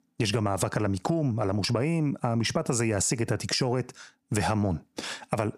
יש גם מאבק על המיקום, על המושבעים, המשפט הזה יעסיק את התקשורת, והמון. אבל